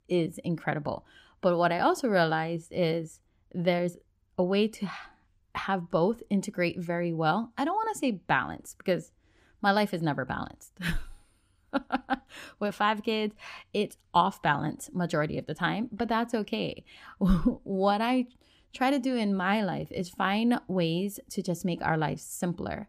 is incredible but what I also realized is there's a way to have both integrate very well. I don't wanna say balance, because my life is never balanced. With five kids, it's off balance majority of the time, but that's okay. what I try to do in my life is find ways to just make our lives simpler